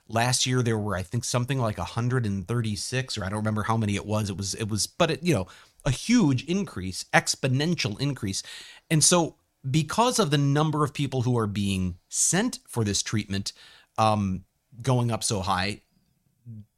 last year there were i think something like 136 or i don't remember how many it was it was it was but it you know a huge increase exponential increase and so because of the number of people who are being sent for this treatment um, going up so high,